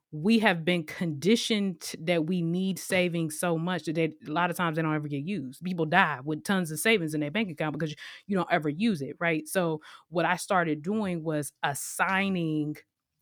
we have been conditioned that we need savings so much that they, a lot of times they don't ever get used. People die with tons of savings in their bank account because you don't ever use it. Right. So what I started doing was assigning